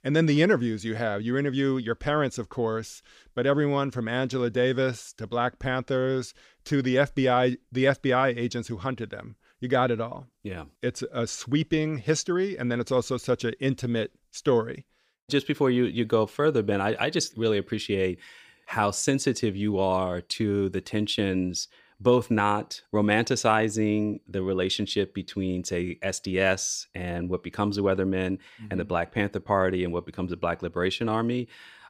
And then the interviews you have—you interview your parents, of course, but everyone from Angela Davis to Black Panthers to the FBI, the FBI agents who hunted them—you got it all. Yeah, it's a sweeping history, and then it's also such an intimate story. Just before you you go further, Ben, I, I just really appreciate how sensitive you are to the tensions. Both not romanticizing the relationship between, say, SDS and what becomes the Weathermen mm-hmm. and the Black Panther Party and what becomes the Black Liberation Army.